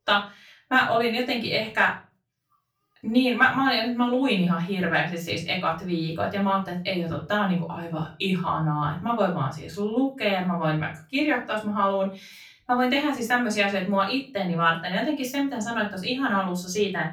mä olin jotenkin ehkä, niin, mä, mä, olin, mä, luin ihan hirveästi siis ekat viikot ja mä ajattelin, että ei, ole, tämä on niin aivan ihanaa, että mä voin vaan siis lukea, mä voin vaikka kirjoittaa, jos mä haluan. Mä voin tehdä siis tämmöisiä asioita mua itteeni varten jotenkin se, mitä sanoit tuossa ihan alussa siitä,